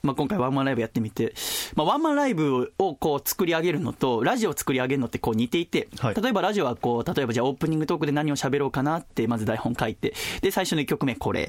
まあ今回ワンマンライブやってみて、まあワンマンライブをこう作り上げるのと、ラジオを作り上げるのってこう似ていて。はい、例えばラジオはこう、例えばじゃあオープニングトークで何を喋ろうかなって、まず台本書いて、で最初の1曲目これ